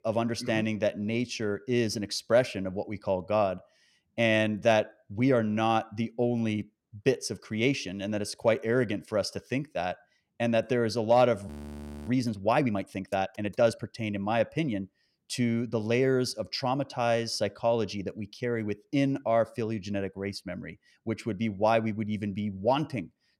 of understanding mm-hmm. that nature is an expression of what we call God and that we are not the only bits of creation and that it's quite arrogant for us to think that and that there is a lot of reasons why we might think that. And it does pertain, in my opinion, to the layers of traumatized psychology that we carry within our phylogenetic race memory, which would be why we would even be wanting